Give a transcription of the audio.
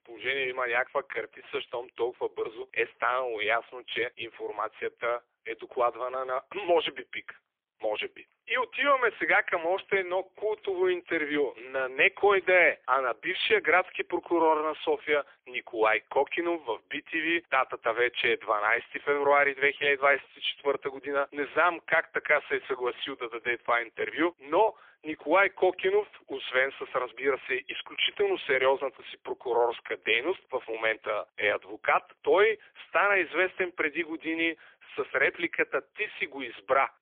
положения има някаква картица, щом толкова бързо е станало ясно, че информацията е докладвана на. Може би пик. Може би. И отиваме сега към още едно култово интервю на не кой да е, а на бившия градски прокурор на София Николай Кокинов в BTV. Датата вече е 12 февруари 2024 година. Не знам как така се е съгласил да даде това интервю, но Николай Кокинов, освен с разбира се изключително сериозната си прокурорска дейност, в момента е адвокат, той стана известен преди години с репликата Ти си го избра.